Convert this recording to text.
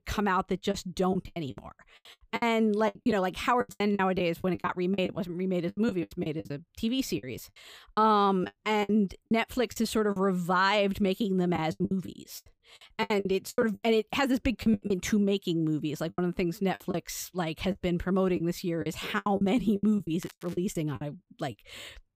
come out that just don't anymore and like you know like howard's end nowadays when it got remade it wasn't remade as a movie it was made as a tv series um, and netflix has sort of revived making them as movies and it sort of and it has this big commitment to making movies like one of the things netflix like has been promoting this year is how many movies it's releasing on a like